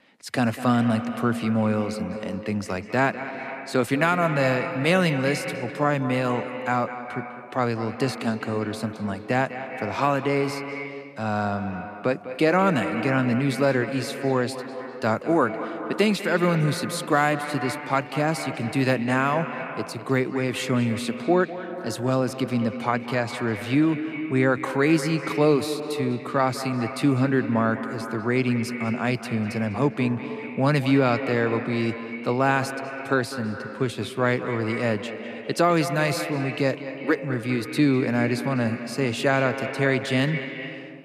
it's kind of fun like the perfume oils and, and things like that so if you're not on the mailing list we'll probably mail out pr- probably a little discount code or something like that for the holidays um, but get on that you can get on the newsletter at eastforest.org but thanks for everyone who subscribes to this podcast you can do that now it's a great way of showing your support As well as giving the podcast a review. We are crazy close to crossing the 200 mark as the ratings on iTunes. And I'm hoping one of you out there will be the last person to push us right over the edge. It's always nice when we get written reviews too. And I just wanna say a shout out to Terry Jen.